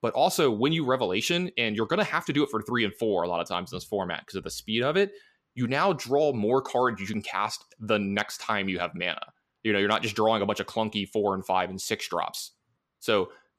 but also when you revelation and you're going to have to do it for three and four a lot of times in this format because of the speed of it you now draw more cards you can cast the next time you have mana you know you're not just drawing a bunch of clunky four and five and six drops so